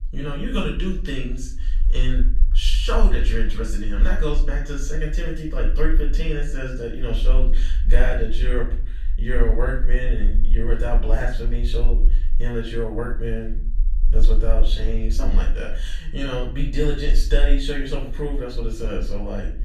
You know, you're gonna do things and show that you're interested in him. That goes back to Second Timothy like three fifteen. It says that you know, show God that you're you're a workman and you're without blasphemy. Show him that you're a workman. That's without shame, something like that. You know, be diligent, study, show yourself approved. That's what it says. So, like,